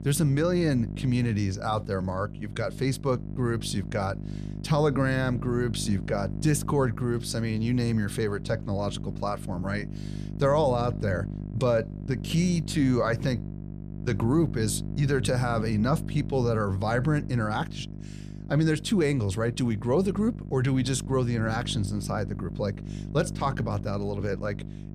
there's a million communities out there Mark. You've got Facebook groups, you've got Telegram groups, you've got Discord groups. I mean, you name your favorite technological platform, right? They're all out there. But the key to I think the group is either to have enough people that are vibrant interaction. I mean, there's two angles, right? Do we grow the group or do we just grow the interactions inside the group? Like, let's talk about that a little bit. Like,